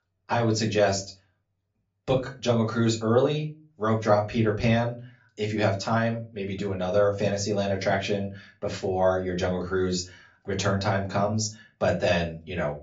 i would suggest book jungle cruise early rope drop peter pan If you have time, maybe do another fantasy land attraction before your jungle cruise return time comes, but then, you know,